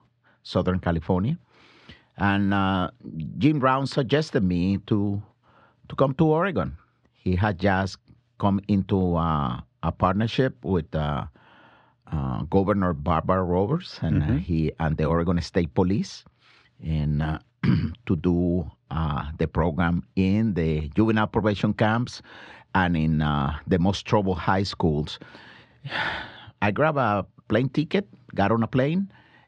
Southern California, and uh, Jim Brown suggested me to to come to Oregon. He had just come into uh, a partnership with uh, uh, Governor Barbara Roberts and mm-hmm. uh, he and the Oregon State Police in, uh, to do. Uh, the program in the juvenile probation camps and in uh, the most troubled high schools i grabbed a plane ticket got on a